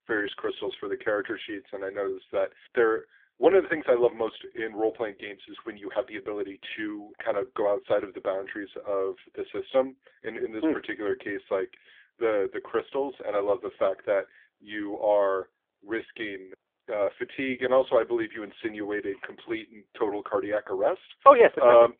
various crystals for the character sheets and I noticed that they're one of the things i love most in role-playing games is when you have the ability to kind of go outside of the boundaries of the system in, in this mm-hmm. particular case like the the crystals and i love the fact that you are risking uh, fatigue and also i believe you insinuated complete and total cardiac arrest oh yes exactly. um,